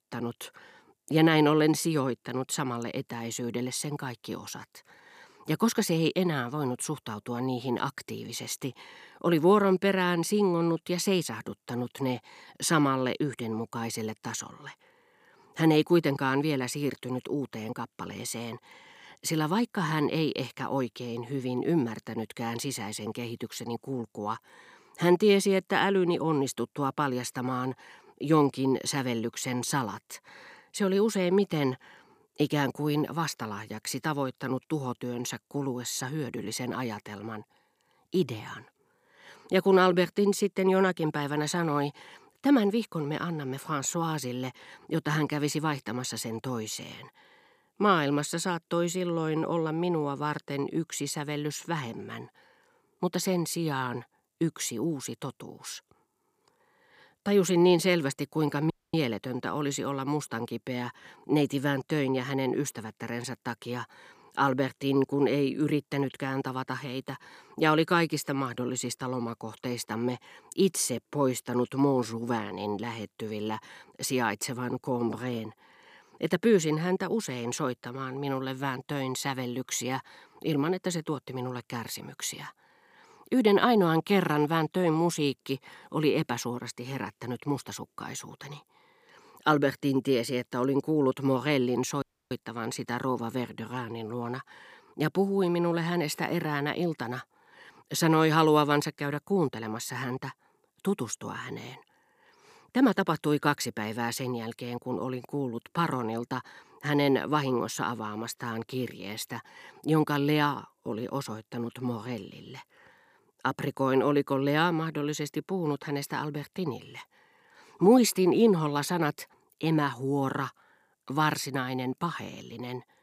ja näin ollen sijoittanut samalle etäisyydelle sen kaikki osat. Ja koska se ei enää voinut suhtautua niihin aktiivisesti, oli vuoron perään singonnut ja seisahduttanut ne samalle yhdenmukaiselle tasolle. Hän ei kuitenkaan vielä siirtynyt uuteen kappaleeseen, sillä vaikka hän ei ehkä oikein hyvin ymmärtänytkään sisäisen kehitykseni kulkua, hän tiesi, että älyni onnistuttua paljastamaan jonkin sävellyksen salat. Se oli usein miten ikään kuin vastalahjaksi tavoittanut tuhotyönsä kuluessa hyödyllisen ajatelman, idean. Ja kun Albertin sitten jonakin päivänä sanoi, tämän vihkon me annamme Françoisille, jotta hän kävisi vaihtamassa sen toiseen. Maailmassa saattoi silloin olla minua varten yksi sävellys vähemmän, mutta sen sijaan yksi uusi totuus. Tajusin niin selvästi, kuinka mieletöntä olisi olla mustankipeä neiti Van Töyn ja hänen ystävättärensä takia, Albertin, kun ei yrittänytkään tavata heitä, ja oli kaikista mahdollisista lomakohteistamme itse poistanut Monsuväänin lähettyvillä sijaitsevan Combreen, että pyysin häntä usein soittamaan minulle vääntöin sävellyksiä ilman, että se tuotti minulle kärsimyksiä. Yhden ainoan kerran vääntöin musiikki oli epäsuorasti herättänyt mustasukkaisuuteni. Albertin tiesi, että olin kuullut Morellin soittavan sitä Rova Verderanin luona ja puhui minulle hänestä eräänä iltana. Sanoi haluavansa käydä kuuntelemassa häntä, tutustua häneen. Tämä tapahtui kaksi päivää sen jälkeen, kun olin kuullut Paronilta hänen vahingossa avaamastaan kirjeestä, jonka Lea oli osoittanut Morellille. Aprikoin oliko Lea mahdollisesti puhunut hänestä Albertinille. Muistin inholla sanat emähuora, varsinainen paheellinen.